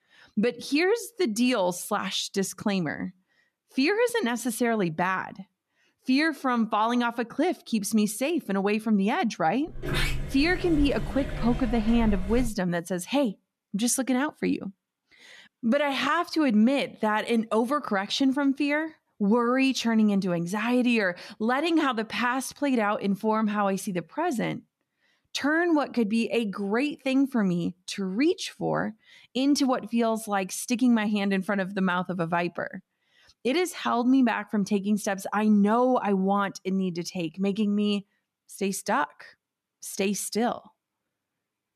but here's the deal slash disclaimer: fear isn't necessarily bad. Fear from falling off a cliff keeps me safe and away from the edge, right? Fear can be a quick poke of the hand of wisdom that says, "Hey, I'm just looking out for you." But I have to admit that an overcorrection from fear, worry turning into anxiety, or letting how the past played out inform how I see the present. Turn what could be a great thing for me to reach for into what feels like sticking my hand in front of the mouth of a viper. It has held me back from taking steps I know I want and need to take, making me stay stuck, stay still.